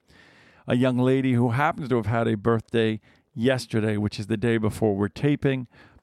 A young lady who happens to have had a birthday yesterday, which is the day before we're taping,